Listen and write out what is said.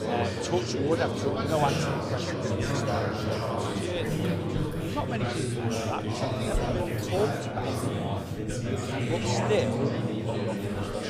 uh, touch wood i've took no antidepressants since i started my weight loss journey and not many people know that because i've never really talked about it but still